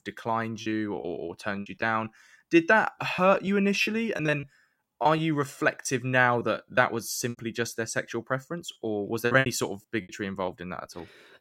declined you or, or turned you down. Did that hurt you initially, and then? Are you reflective now that that was simply just their sexual preference, or was there any sort of bigotry involved in that at all?